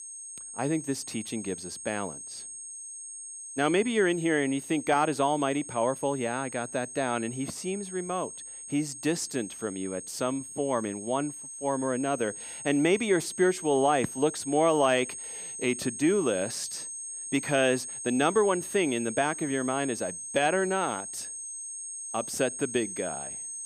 I think this teaching gives us balance now maybe you're in here and you think god is almighty powerful yeah i got that down and he seems remote he's distant from you at some form in one form or another and maybe your spiritual life looks more like a to-do list because the number one thing in the back of your mind is i better not upset the big guy